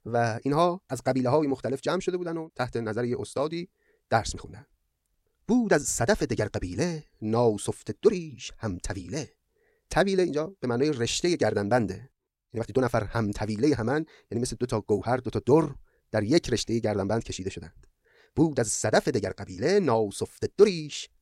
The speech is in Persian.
و اینها از قبیله های مختلف جمع شده بودن و تحت نظر یه استادی درس میخوندن بود از صدف دگر قبیله ناسفت دوریش همتویله تویله اینجا به معنای رشته گردنبنده یعنی وقتی دو نفر همتویله همن یعنی مثل دو تا گوهر دو تا در در یک رشته گردنبند کشیده شدند بود از صدف دگر قبیله ناسفت دوریش